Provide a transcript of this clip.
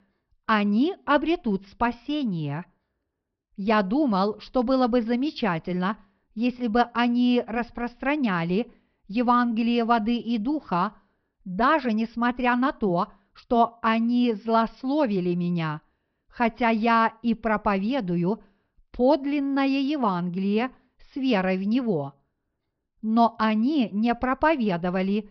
они обретут спасение. Я думал, что было бы замечательно, если бы они распространяли Евангелие воды и духа, даже несмотря на то, что они злословили меня, хотя я и проповедую подлинное Евангелие с верой в него. Но они не проповедовали